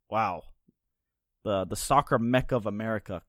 Wow. The, the soccer mecca of America,